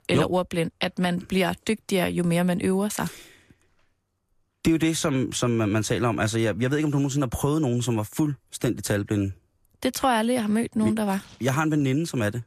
eller no. ordblind, at man bliver dygtigere, jo mere man øver sig. Det er jo det, som, som man, man taler om. Altså, jeg, jeg ved ikke, om du nogensinde har prøvet nogen, som var fuldstændig talblind. Det tror jeg aldrig, jeg har mødt nogen, Vi, der var. Jeg har en veninde, som er det.